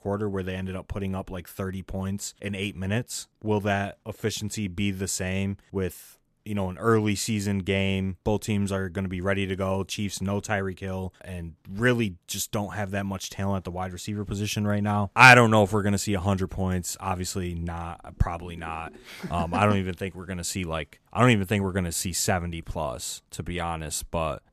quarter where they ended up putting up like 30 points in 8 minutes. Will that efficiency be the same with you know, an early season game. Both teams are going to be ready to go. Chiefs no Tyree kill, and really just don't have that much talent at the wide receiver position right now. I don't know if we're going to see hundred points. Obviously not. Probably not. Um, I don't even think we're going to see like I don't even think we're going to see seventy plus. To be honest, but